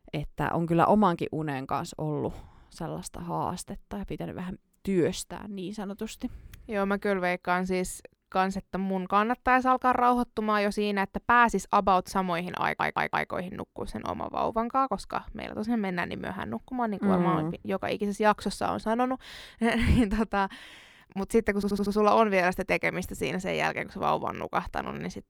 Että on kyllä omankin unen kanssa ollut sellaista haastetta ja pitänyt vähän työstää niin sanotusti. Joo, mä kyllä veikkaan siis, Kans, että mun kannattaisi alkaa rauhoittumaan jo siinä, että pääsis about samoihin aikoihin nukkua sen oma vauvankaan, koska meillä tosiaan mennään niin myöhään nukkumaan, niin kuin mm-hmm. joka ikisessä jaksossa on sanonut. tota, Mutta sitten kun sulla on vielä sitä tekemistä siinä sen jälkeen, kun se vauva on nukahtanut, niin